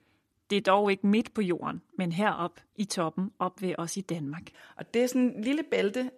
Det er dog ikke midt på jorden, men heroppe i toppen, op ved os i Danmark. Og det er sådan en lille bælte